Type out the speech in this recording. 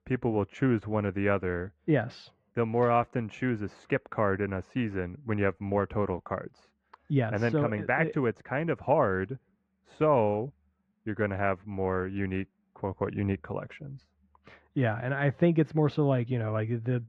People will choose one or the other. Yes. They'll more often choose a skip card in a season when you have more total cards. Yes. And then so coming it, back it, to it's kind of hard. So you're going to have more unique, quote unquote, unique collections yeah and i think it's more so like you know like the